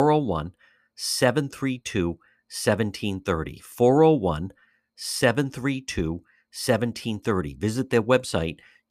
1730. 401 732 1730. Visit their website